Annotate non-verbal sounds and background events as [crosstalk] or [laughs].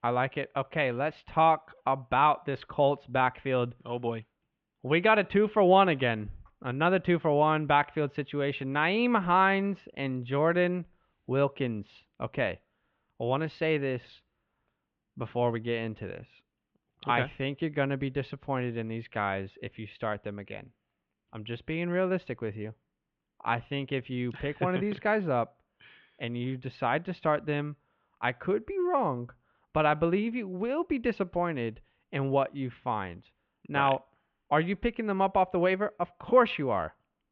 I like it. Okay, let's talk about this Colts backfield. Oh, boy. We got a two for one again. Another two for one backfield situation. Naeem Hines and Jordan Wilkins. Okay, I want to say this before we get into this. Okay. I think you're going to be disappointed in these guys if you start them again. I'm just being realistic with you. I think if you pick one [laughs] of these guys up and you decide to start them, I could be wrong, but I believe you will be disappointed in what you find. Right. Now, are you picking them up off the waiver? Of course you are.